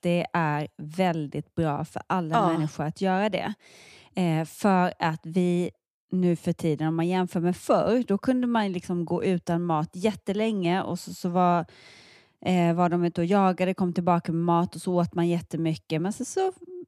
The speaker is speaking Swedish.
det är väldigt bra för alla ja. människor att göra det. Eh, för att vi nu för tiden, om man jämför med förr, då kunde man liksom gå utan mat jättelänge och så, så var, eh, var de ute och jagade, kom tillbaka med mat och så åt man jättemycket. Men så, så